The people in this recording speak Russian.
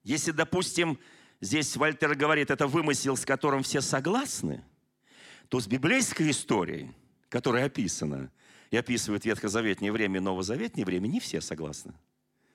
если, допустим, здесь Вальтер говорит, это вымысел, с которым все согласны, то с библейской историей, которая описана, и описывает Ветхозаветнее время и Новозаветнее время, не все согласны.